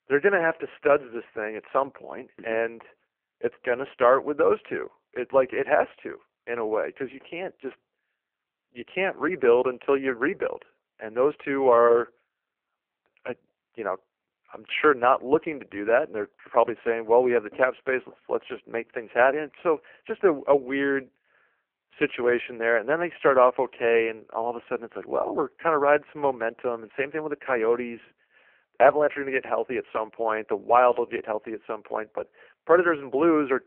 They're going to have to studs this thing at some point, mm-hmm. and it's going to start with those two. It like it has to in a way because you can't just you can't rebuild until you rebuild and those two are, uh, you know, I'm sure not looking to do that and they're probably saying well we have the cap space let's let's just make things happen and so just a, a weird situation there and then they start off okay and all of a sudden it's like well we're kind of riding some momentum and same thing with the coyotes. Avalanche are going to get healthy at some point. The wild will get healthy at some point. But Predators and Blues are